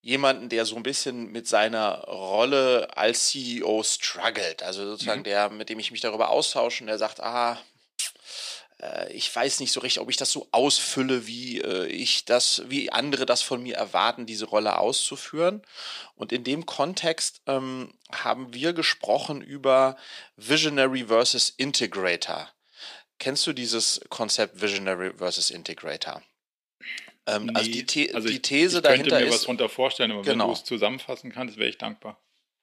jemanden, der so ein bisschen mit seiner Rolle als CEO struggelt. Also sozusagen mhm. der, mit dem ich mich darüber austausche, und der sagt, ah, ich weiß nicht so recht, ob ich das so ausfülle, wie ich das, wie andere das von mir erwarten, diese Rolle auszuführen. Und in dem Kontext ähm, haben wir gesprochen über Visionary versus Integrator. Kennst du dieses Konzept Visionary versus Integrator? Ähm, nee. also, die The- also die These dahinter ist. Ich könnte mir ist, was darunter vorstellen, aber genau. wenn du es zusammenfassen kannst, wäre ich dankbar.